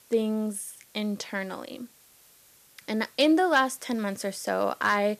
things internally. And in the last 10 months or so, I